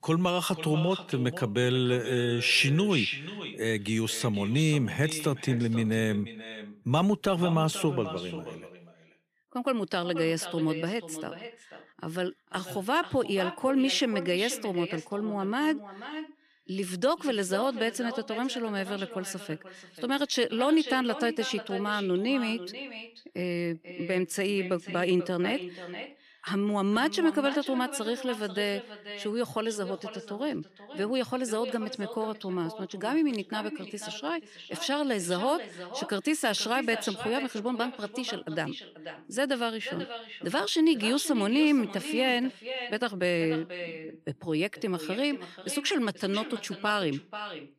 כל מערך התרומות מקבל שינוי, גיוס המונים, הדסטרטים למיניהם, מה מותר ומה אסור בדברים האלה? קודם כל מותר לגייס תרומות בהדסטארט, אבל החובה פה היא על כל מי שמגייס תרומות, על כל מועמד, לבדוק ולזהות בעצם את התורם שלו מעבר לכל ספק. זאת אומרת שלא ניתן לתת איזושהי תרומה אנונימית באמצעי באינטרנט. המועמד שמקבל את התרומה צריך לוודא שהוא יכול לזהות את התורם והוא יכול לזהות גם את מקור התרומה, זאת אומרת שגם אם היא ניתנה בכרטיס אשראי אפשר לזהות שכרטיס האשראי בעצם חוייב מחשבון בנק פרטי של אדם. זה דבר ראשון. דבר שני, גיוס המונים מתאפיין בטח בפרויקטים אחרים בסוג של מתנות או צ'ופרים.